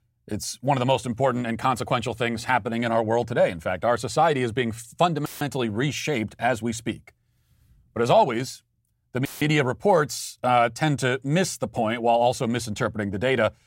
It's one of the most important and consequential things happening in our world today. In fact, our society is being fundamentally reshaped as we speak. But as always, the media reports uh, tend to miss the point while also misinterpreting the data.